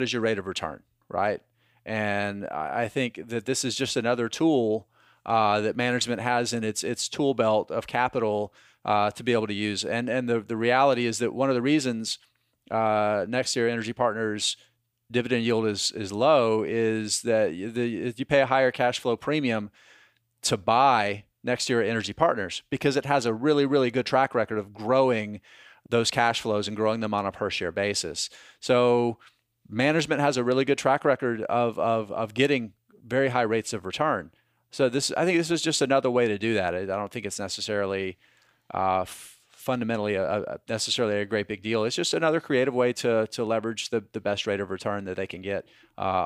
is your rate of return, right? And I think that this is just another tool uh, that management has in its its tool belt of capital. Uh, to be able to use and and the, the reality is that one of the reasons uh, next year energy Partners' dividend yield is is low is that the you pay a higher cash flow premium to buy next year energy partners because it has a really, really good track record of growing those cash flows and growing them on a per share basis. So management has a really good track record of of of getting very high rates of return. so this I think this is just another way to do that. I don't think it's necessarily. Uh, fundamentally, a, a necessarily a great big deal. It's just another creative way to, to leverage the, the best rate of return that they can get uh,